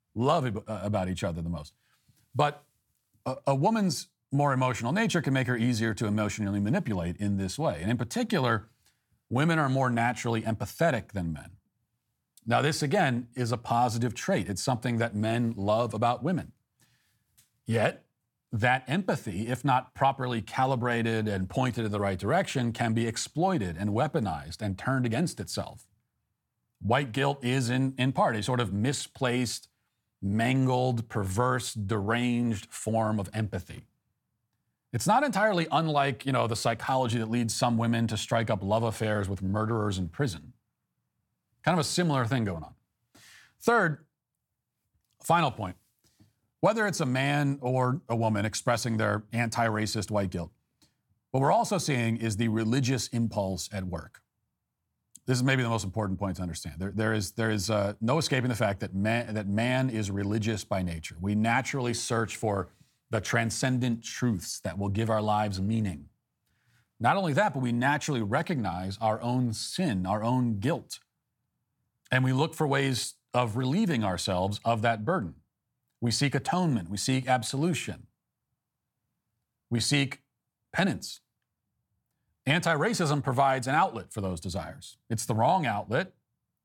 love about each other the most. But a, a woman's more emotional nature can make her easier to emotionally manipulate in this way. And in particular, women are more naturally empathetic than men. Now, this again is a positive trait. It's something that men love about women. Yet that empathy, if not properly calibrated and pointed in the right direction, can be exploited and weaponized and turned against itself. White guilt is in, in part a sort of misplaced, mangled, perverse, deranged form of empathy. It's not entirely unlike, you know the psychology that leads some women to strike up love affairs with murderers in prison. Kind of a similar thing going on. Third, final point. Whether it's a man or a woman expressing their anti racist white guilt, what we're also seeing is the religious impulse at work. This is maybe the most important point to understand. There, there is, there is uh, no escaping the fact that man, that man is religious by nature. We naturally search for the transcendent truths that will give our lives meaning. Not only that, but we naturally recognize our own sin, our own guilt, and we look for ways of relieving ourselves of that burden we seek atonement, we seek absolution, we seek penance. anti-racism provides an outlet for those desires. it's the wrong outlet.